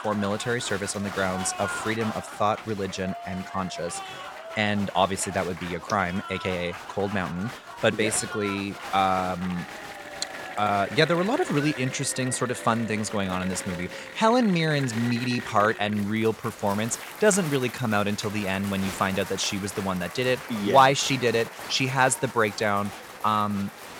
military service on the grounds of freedom of thought, religion, and conscience. Yeah. And obviously that would be a crime, aka Cold Mountain, but basically, yeah. um uh, yeah, there were a lot of really interesting, sort of fun things going on in this movie. Helen Mirren's meaty part and real performance doesn't really come out until the end when you find out that she was the one that did it. Yeah. Why she did it, she has the breakdown. Um,